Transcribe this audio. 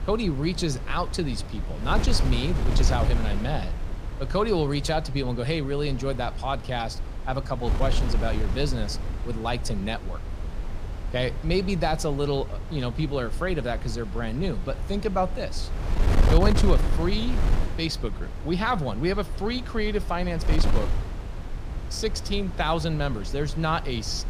cody reaches out to these people not just me which is how him and i met but Cody will reach out to people and go, Hey, really enjoyed that podcast. I have a couple of questions about your business, would like to network. Okay. Maybe that's a little, you know, people are afraid of that because they're brand new. But think about this go into a free Facebook group. We have one, we have a free creative finance Facebook, 16,000 members. There's not a